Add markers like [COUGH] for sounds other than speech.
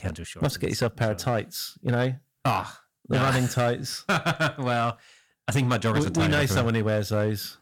do shorts. Must it's, get yourself a pair short. of tights. You know, ah, oh, the no. running tights. [LAUGHS] well, I think my joggers. We, are we know someone me. who wears those.